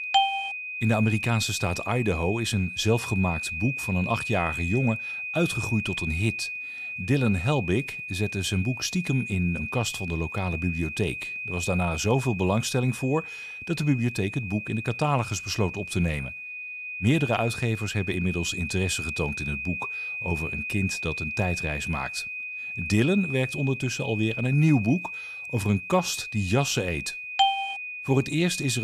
In de Amerikaanse staat Idaho is een zelfgemaakt boek van een achtjarige jongen uitgegroeid tot een hit. Dylan Helbig zette zijn boek stiekem in een kast van de lokale bibliotheek. Er was daarna zoveel belangstelling voor dat de bibliotheek het boek in de catalogus besloot op te nemen. Meerdere uitgevers hebben inmiddels interesse getoond in het boek over een kind dat een tijdreis maakt. Dylan werkt ondertussen alweer aan een nieuw boek over een kast die jassen eet. Voor het eerst is er